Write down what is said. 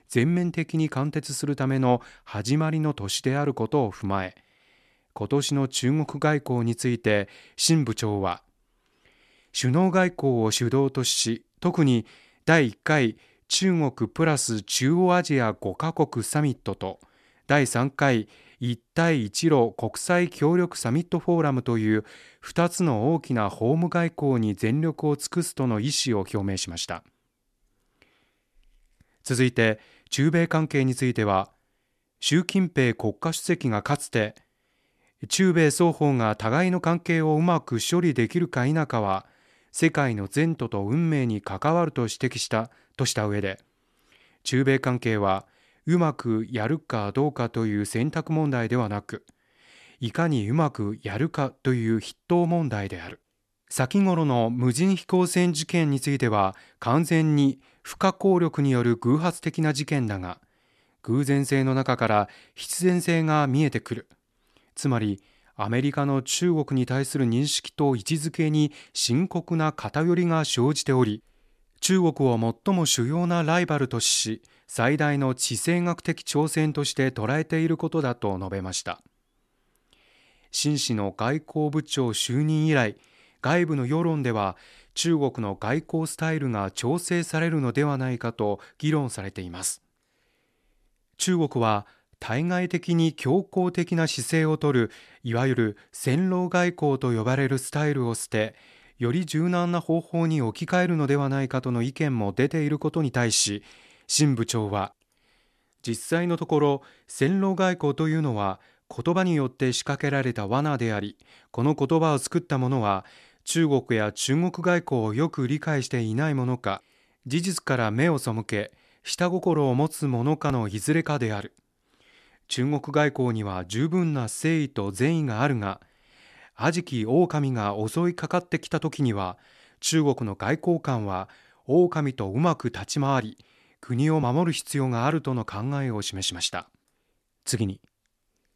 全面的に貫徹するための始まりの年であることを踏まえ、今年の中国外交について、新部長は、首脳外交を主導とし、特に第1回中国プラス中央アジア5カ国サミットと、第3回一帯一路国際協力サミットフォーラムという2つの大きな法務外交に全力を尽くすとの意思を表明しました続いて、中米関係については習近平国家主席がかつて中米双方が互いの関係をうまく処理できるか否かは世界の前途と運命に関わると指摘したとした上で中米関係はうううううままくく、くややるるかどうかかかどとといいい選択問問題題ではなにである。先頃の無人飛行船事件については、完全に不可抗力による偶発的な事件だが、偶然性の中から必然性が見えてくる、つまりアメリカの中国に対する認識と位置づけに深刻な偏りが生じており、中国を最も主要なライバルとしし、最大の地政学的挑戦として捉えていることだと述べました新戦の外交部長就任以来外部の世論では中国の外交スタイルが調整されるのではないかと議論されています中国は、中国は対外的に強硬的な姿勢をとるいわゆる戦狼外交と呼ばれるスタイルを捨てより柔軟な方法に置き換えるのではないかとの意見も出ていることに対し新部長は、実際のところ、線路外交というのは、言葉によって仕掛けられた罠であり、この言葉を作ったものは、中国や中国外交をよく理解していないものか、事実から目を背け、下心を持つものかのいずれかである。中国外交には十分な誠意と善意があるが、恥じきオオカミが襲いかかってきたときには、中国の外交官はオオカミとうまく立ち回り、国を守る必要があるとの考えを示しました次に